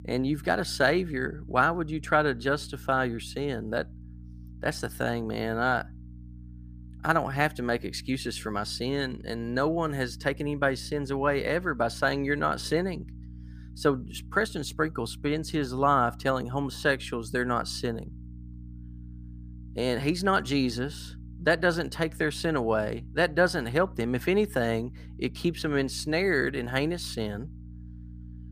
and you've got a savior. Why would you try to justify your sin? that that's the thing, man. i I don't have to make excuses for my sin, and no one has taken anybody's sins away ever by saying you're not sinning. So Preston Sprinkle spends his life telling homosexuals they're not sinning. And he's not Jesus. That doesn't take their sin away. That doesn't help them. If anything, it keeps them ensnared in heinous sin.